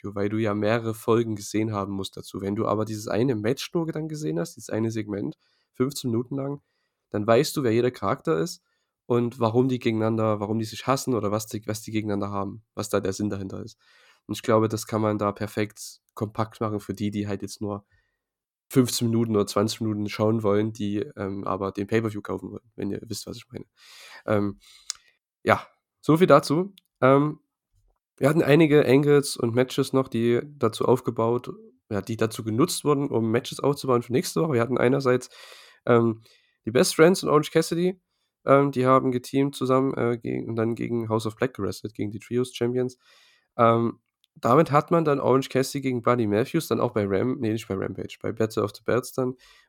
weil du ja mehrere Folgen gesehen haben musst dazu. Wenn du aber dieses eine match nur dann gesehen hast, dieses eine Segment, 15 Minuten lang, dann weißt du, wer jeder Charakter ist und warum die gegeneinander, warum die sich hassen oder was die, was die gegeneinander haben, was da der Sinn dahinter ist. Und ich glaube, das kann man da perfekt kompakt machen für die, die halt jetzt nur 15 Minuten oder 20 Minuten schauen wollen, die ähm, aber den Pay-Per-View kaufen wollen, wenn ihr wisst, was ich meine. Ähm, ja, so viel dazu. Ähm, wir hatten einige Angles und Matches noch, die dazu aufgebaut, ja, die dazu genutzt wurden, um Matches aufzubauen für nächste Woche. Wir hatten einerseits ähm, die Best Friends und Orange Cassidy ähm, die haben geteamt zusammen äh, gegen, und dann gegen House of Black gerestet, gegen die Trios Champions. Ähm, damit hat man dann Orange Cassidy gegen Buddy Matthews, dann auch bei Ramp, nee, nicht bei Rampage, bei Battle of the Bats dann